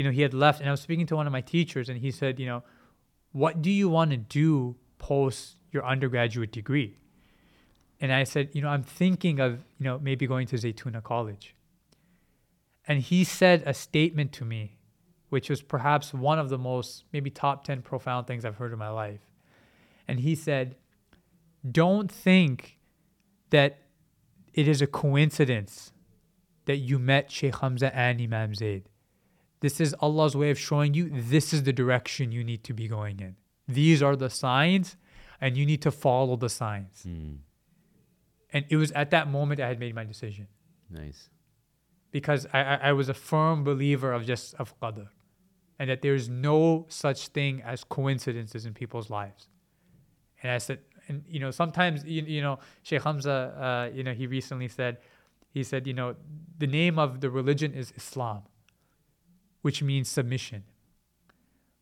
know, he had left. And I was speaking to one of my teachers, and he said, you know, What do you want to do post your undergraduate degree? And I said, you know, I'm thinking of you know, maybe going to Zaytuna College. And he said a statement to me which was perhaps one of the most, maybe top 10 profound things i've heard in my life. and he said, don't think that it is a coincidence that you met shaykh hamza and imam zaid. this is allah's way of showing you, this is the direction you need to be going in. these are the signs, and you need to follow the signs. Mm. and it was at that moment i had made my decision. nice. because i, I, I was a firm believer of just of qadr and that there is no such thing as coincidences in people's lives. And I said, and you know, sometimes you, you know, Sheikh Hamza, uh, you know, he recently said, he said, you know, the name of the religion is Islam, which means submission,